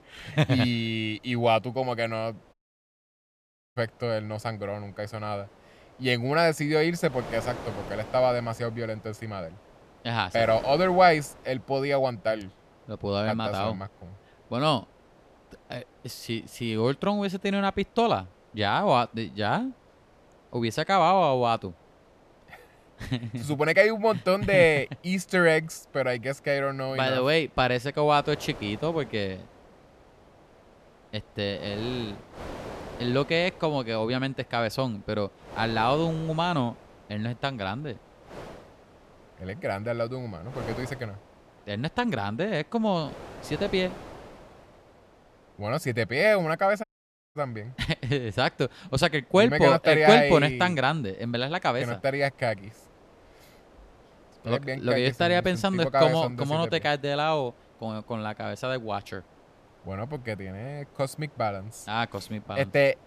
y y Watu wow, como que no. efecto, él no sangró, nunca hizo nada. Y en una decidió irse porque, exacto, porque él estaba demasiado violento encima de él. Ajá, pero, otherwise, él podía aguantar. Lo pudo haber Hasta matado. Más bueno, si, si Ultron hubiese tenido una pistola, ya, ya, ¿Ya? hubiese acabado a Wato. Se supone que hay un montón de easter eggs, pero I guess que I don't know. By the know. way, parece que Wato es chiquito porque, este, él... Es lo que es como que obviamente es cabezón, pero al lado de un humano, él no es tan grande. Él es grande al lado de un humano, ¿por qué tú dices que no? Él no es tan grande, es como siete pies. Bueno, siete pies, una cabeza también. Exacto, o sea que el cuerpo, que no, el cuerpo ahí... no es tan grande, en verdad es la cabeza. que No estaría escagís. Lo, que, lo caquis, que yo estaría pensando es cómo, cómo no te caes de lado con, con la cabeza de Watcher. Bueno, porque tiene Cosmic Balance. Ah, Cosmic Balance. Este,